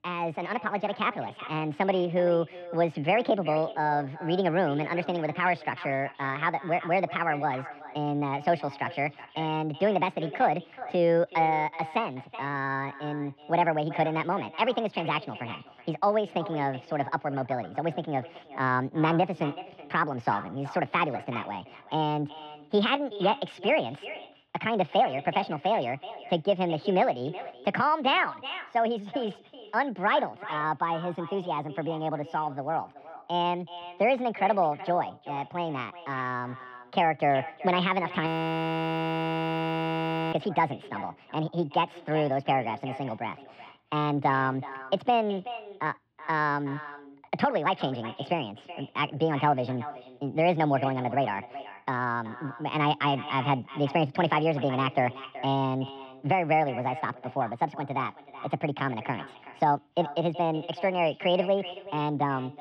as an unapologetic capitalist and somebody who was very capable of reading a room and understanding where the power structure, uh, how the where where the power was in uh, social structure, and doing the best that he could. To uh, ascend uh, in whatever way he could in that moment. Everything is transactional for him. He's always thinking of sort of upward mobility. He's always thinking of um, magnificent problem solving. He's sort of fabulous in that way. And he hadn't yet experienced a kind of failure, professional failure, to give him the humility to calm down. So he's he's unbridled uh by his enthusiasm for being able to solve the world and there is an incredible joy at playing that um character when i have enough time because he doesn't stumble and he, he gets through those paragraphs in a single breath and um it's been uh um a totally life changing experience. Being on television, there is no more going under the radar. Um, and I, I, I've had the experience of 25 years of being an actor, and very rarely was I stopped before. But subsequent to that, it's a pretty common occurrence. So it, it has been extraordinary creatively and um,